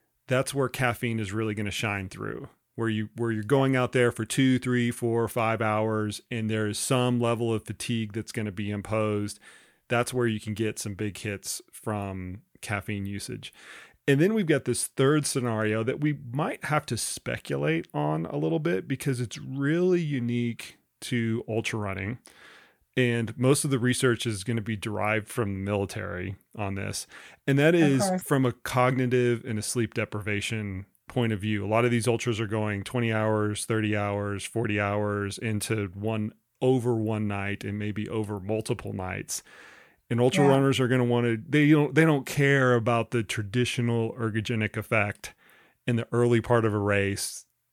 that's where caffeine is really gonna shine through. Where you where you're going out there for two, three, four, five hours, and there is some level of fatigue that's gonna be imposed that's where you can get some big hits from caffeine usage. And then we've got this third scenario that we might have to speculate on a little bit because it's really unique to ultra running. And most of the research is going to be derived from the military on this. And that is from a cognitive and a sleep deprivation point of view. A lot of these ultras are going 20 hours, 30 hours, 40 hours into one over one night and maybe over multiple nights. And ultra yeah. runners are going to want to they don't they don't care about the traditional ergogenic effect in the early part of a race.